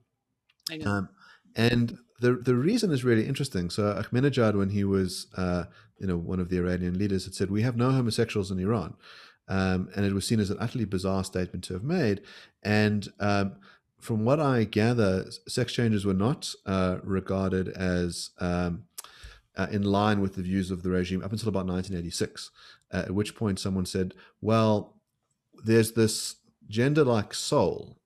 Um, and the the reason is really interesting. So Ahmadinejad, when he was, uh, you know, one of the Iranian leaders, had said we have no homosexuals in Iran. Um, and it was seen as an utterly bizarre statement to have made. And um, from what I gather, sex changes were not uh, regarded as um, uh, in line with the views of the regime up until about 1986, uh, at which point someone said, well, there's this gender like soul